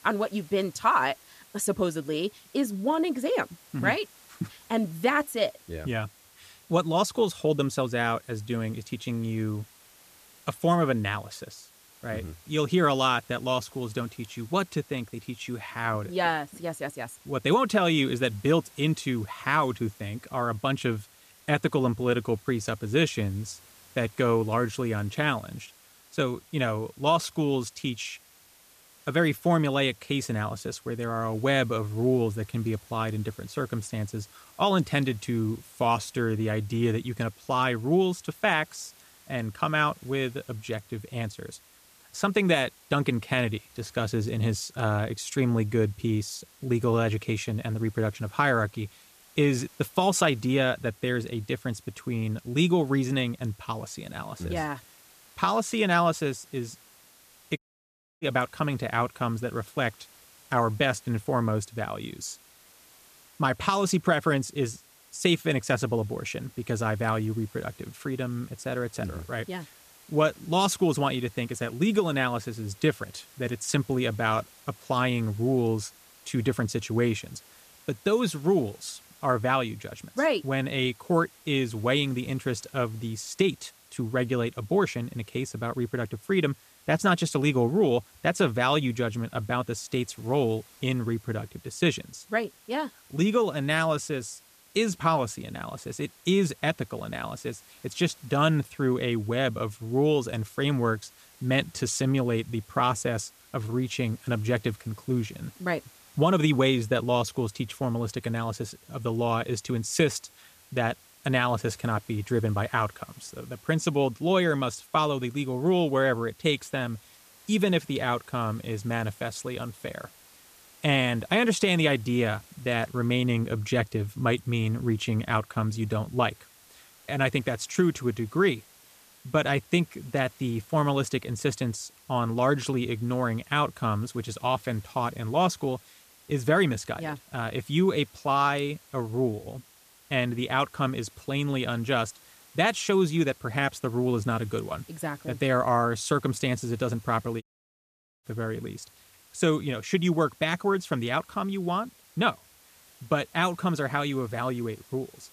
on what you've been taught supposedly is one an exam mm-hmm. right and that's it yeah. yeah what law schools hold themselves out as doing is teaching you a form of analysis right mm-hmm. you'll hear a lot that law schools don't teach you what to think they teach you how to yes think. yes yes yes what they won't tell you is that built into how to think are a bunch of ethical and political presuppositions that go largely unchallenged so you know law schools teach a very formulaic case analysis where there are a web of rules that can be applied in different circumstances all intended to foster the idea that you can apply rules to facts and come out with objective answers something that Duncan Kennedy discusses in his uh, extremely good piece legal education and the reproduction of hierarchy is the false idea that there's a difference between legal reasoning and policy analysis yeah policy analysis is expressly about coming to outcomes that reflect our best and foremost values my policy preference is safe and accessible abortion because i value reproductive freedom et cetera et cetera mm-hmm. right yeah. what law schools want you to think is that legal analysis is different that it's simply about applying rules to different situations but those rules are value judgments right when a court is weighing the interest of the state to regulate abortion in a case about reproductive freedom, that's not just a legal rule. That's a value judgment about the state's role in reproductive decisions. Right. Yeah. Legal analysis is policy analysis, it is ethical analysis. It's just done through a web of rules and frameworks meant to simulate the process of reaching an objective conclusion. Right. One of the ways that law schools teach formalistic analysis of the law is to insist that. Analysis cannot be driven by outcomes. The principled lawyer must follow the legal rule wherever it takes them, even if the outcome is manifestly unfair. And I understand the idea that remaining objective might mean reaching outcomes you don't like. And I think that's true to a degree. But I think that the formalistic insistence on largely ignoring outcomes, which is often taught in law school, is very misguided. Yeah. Uh, if you apply a rule, and the outcome is plainly unjust. That shows you that perhaps the rule is not a good one. Exactly. That there are circumstances it doesn't properly at the very least. So you know, should you work backwards from the outcome you want? No. But outcomes are how you evaluate rules.